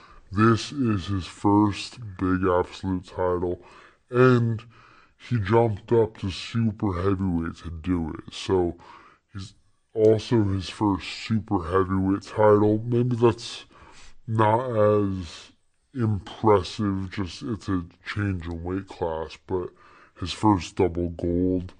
This is his first big absolute title, and he jumped up to super heavyweight to do it. So he's also his first super heavyweight title. Maybe that's not as impressive. Just it's a change in weight class, but his first double gold,